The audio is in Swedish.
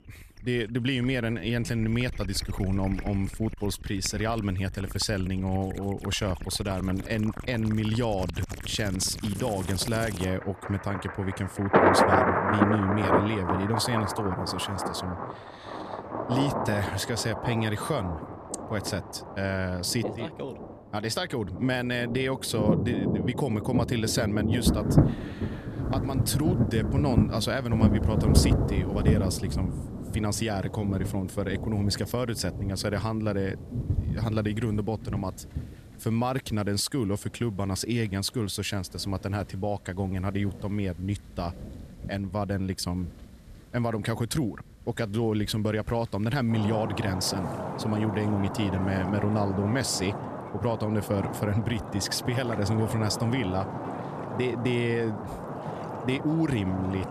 det. Det blir ju mer en, egentligen en metadiskussion om, om fotbollspriser i allmänhet eller försäljning och, och, och köp och sådär. Men en, en miljard känns i dagens läge och med tanke på vilken fotbollsvärld vi numera lever i de senaste åren så känns det som lite ska jag säga, pengar i sjön på ett sätt. Uh, city. Det är starka ord. Ja, det är starka ord. Men det är också, det, vi kommer komma till det sen, men just att att man trodde på någon, alltså även om vi pratar om City och vad deras liksom finansiärer kommer ifrån för ekonomiska förutsättningar, så handlar det handlade, handlade i grund och botten om att för marknadens skull och för klubbarnas egen skull så känns det som att den här tillbakagången hade gjort dem mer nytta än vad, den liksom, än vad de kanske tror. Och Att då liksom börja prata om den här miljardgränsen som man gjorde en gång i tiden med, med Ronaldo och Messi, och prata om det för, för en brittisk spelare som går från Aston Villa. Det, det det är